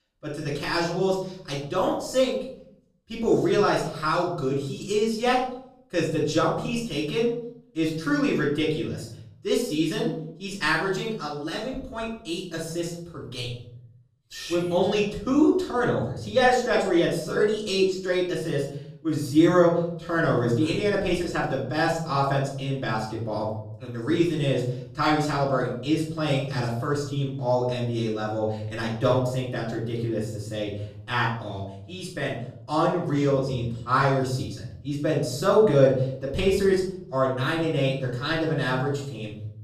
but to the casuals, I don't think people realize how good he is yet because the jump he's taken is truly ridiculous. This season, he's averaging 11.8 assists per game Jeez. with only two turnovers. He had a stretch where he had 38 straight assists. With zero turnovers. The Indiana Pacers have the best offense in basketball. And the reason is Tyrese Halliburton is playing at a first team all NBA level. And I don't think that's ridiculous to say at all. He's been unreal the entire season. He's been so good. The Pacers are nine and eight, they're kind of an average team.